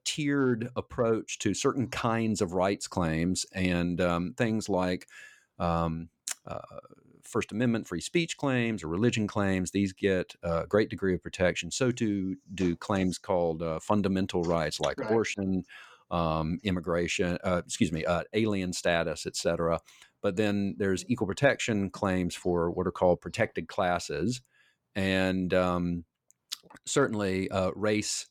tiered approach to certain kinds of rights claims and um, things like um, uh, first amendment free speech claims or religion claims. These get a uh, great degree of protection. So do do claims called uh, fundamental rights like right. abortion, um, immigration. Uh, excuse me, uh, alien status, etc. But then there's equal protection claims for what are called protected classes and. Um, Certainly, uh, race,